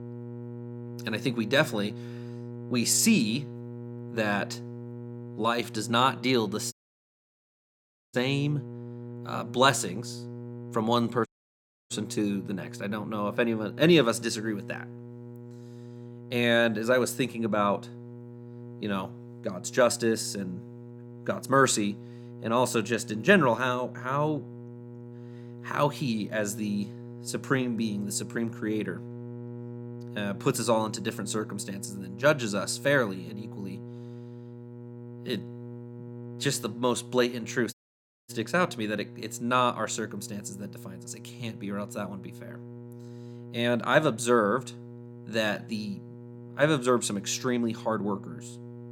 And I think we definitely, we see that life does not deal the same uh, blessings from one person to the next. I don't know if any of, us, any of us disagree with that. And as I was thinking about you know God's justice and God's mercy, and also just in general, how how how He, as the Supreme Being, the Supreme Creator, uh, puts us all into different circumstances and then judges us fairly and equally. It just the most blatant truth sticks out to me that it, it's not our circumstances that defines us, it can't be, or else that wouldn't be fair. And I've observed that the I've observed some extremely hard workers